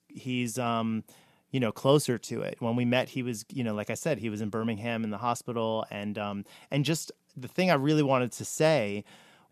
he's um you know closer to it. When we met, he was you know like I said, he was in Birmingham in the hospital, and um and just the thing I really wanted to say.